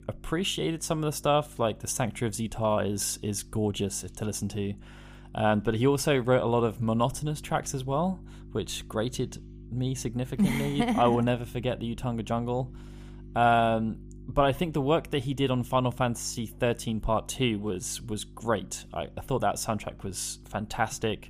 appreciated some of the stuff, like the Sanctuary of Zeta is is gorgeous to listen to. Um, but he also wrote a lot of monotonous tracks as well, which grated me significantly. I will never forget the Utunga Jungle. Um, but I think the work that he did on Final Fantasy XIII Part 2 was was great. I, I thought that soundtrack was fantastic.